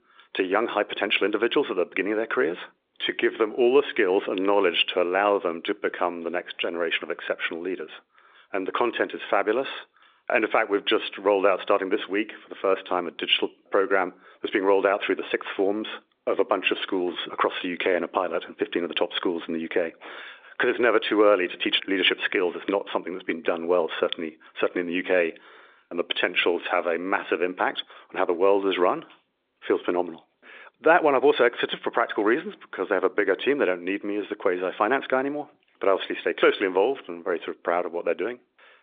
to young high potential individuals at the beginning of their careers to give them all the skills and knowledge to allow them to become the next generation of exceptional leaders. And the content is fabulous. And in fact, we've just rolled out, starting this week for the first time, a digital program that's being rolled out through the sixth forms of a bunch of schools across the UK in a pilot and fifteen of the top schools in the UK. Because it's never too early to teach leadership skills. It's not something that's been done well, certainly, certainly in the UK. And the potential to have a massive impact on how the world is run feels phenomenal. That one I've also exited for practical reasons because they have a bigger team; they don't need me as the quasi finance guy anymore. But I obviously stay closely involved and very sort of proud of what they're doing.